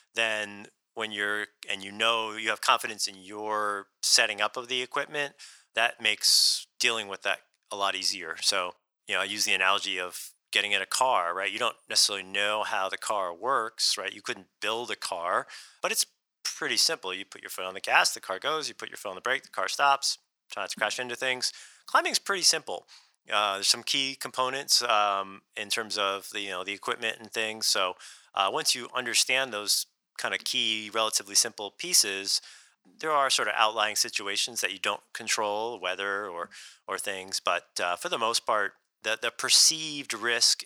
then when you're and you know you have confidence in your setting up of the equipment, that makes dealing with that a lot easier. So, you know, I use the analogy of getting in a car, right? You don't necessarily know how the car works, right? You couldn't build a car, but it's Pretty simple. You put your foot on the gas, the car goes. You put your foot on the brake, the car stops. Trying to crash into things, climbing is pretty simple. Uh, there's some key components um, in terms of the you know the equipment and things. So uh, once you understand those kind of key, relatively simple pieces, there are sort of outlying situations that you don't control, weather or or things. But uh, for the most part, the the perceived risk